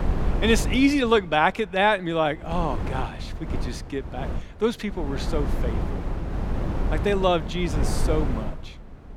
And it's easy to look back at that and be like, oh gosh, if we could just get back. Those people were so faithful. Like they loved Jesus so much.